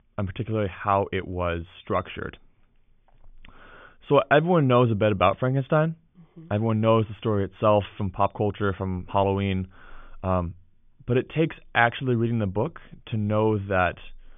and particularly how it was structured. So, everyone knows a bit about Frankenstein. Everyone knows the story itself from pop culture, from Halloween, um, but it takes actually reading the book to know that